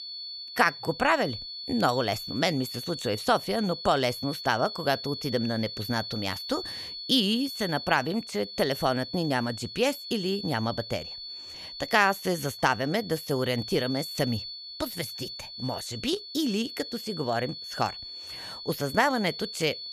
Как го правили? Много лесно. Мен ми се случва и в София, но по-лесно става, когато отидем на непознато място и се направим, че телефонът ни няма GPS или няма батерия. Така се заставяме да се ориентираме сами. Позвестите, може би, или като си говорим с хора. Осъзнаването, че